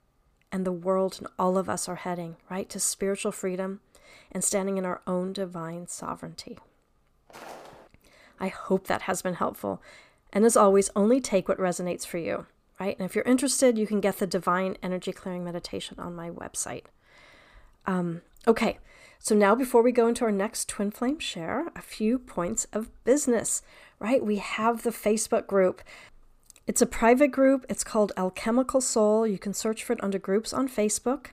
and the world and all of us are heading, right? To spiritual freedom and standing in our own divine sovereignty. I hope that has been helpful. And as always, only take what resonates for you, right? And if you're interested, you can get the Divine Energy Clearing Meditation on my website. Um, okay, so now before we go into our next Twin Flame share, a few points of business. Right, we have the Facebook group. It's a private group. It's called Alchemical Soul. You can search for it under groups on Facebook.